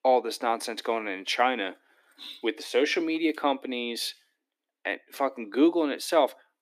all this nonsense going on in China with the social media companies and fucking Google in itself.